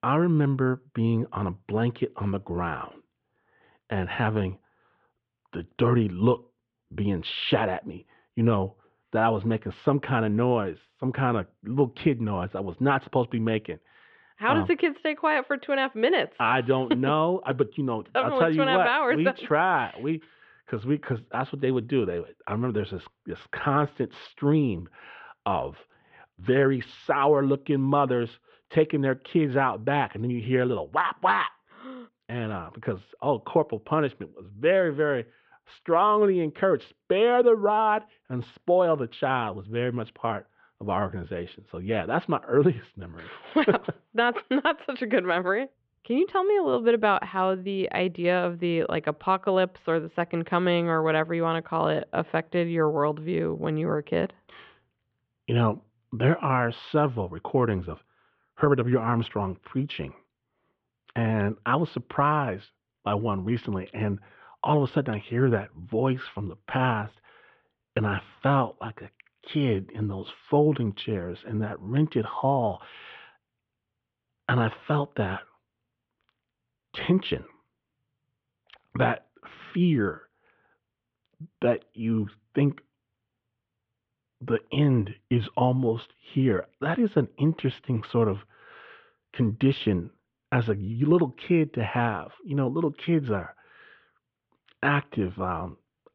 I remember being on a blanket on the ground and having the dirty look being shot at me. You know that I was making some kind of noise, some kind of little kid noise I was not supposed to be making. How does the kid um, stay quiet for two and a half minutes? I don't know. I, but you know, I'll know tell what you, half what, hours we something. try. We, because we, because that's what they would do. They would, I remember there's this, this constant stream of very sour looking mothers taking their kids out back. And then you hear a little whap, whap. And uh, because, oh, corporal punishment was very, very strongly encouraged. Spare the rod and spoil the child was very much part of our organization so yeah that's my earliest memory well, that's not such a good memory can you tell me a little bit about how the idea of the like apocalypse or the second coming or whatever you want to call it affected your worldview when you were a kid you know there are several recordings of herbert w armstrong preaching and i was surprised by one recently and all of a sudden i hear that voice from the past and i felt like a Kid in those folding chairs in that rented hall, and I felt that tension, that fear that you think the end is almost here. That is an interesting sort of condition as a little kid to have. You know, little kids are active. Um,